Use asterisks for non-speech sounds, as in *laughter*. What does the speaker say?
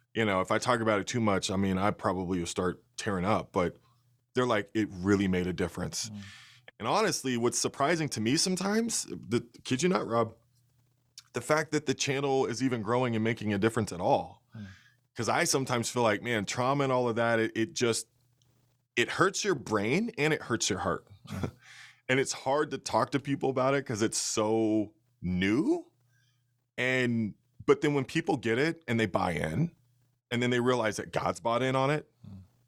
you know, if I talk about it too much, I mean, I probably will start. Tearing up, but they're like it really made a difference. Mm. And honestly, what's surprising to me sometimes—the kid you not, Rob—the fact that the channel is even growing and making a difference at all. Because mm. I sometimes feel like, man, trauma and all of that—it it just it hurts your brain and it hurts your heart. Mm. *laughs* and it's hard to talk to people about it because it's so new. And but then when people get it and they buy in, and then they realize that God's bought in on it. Mm.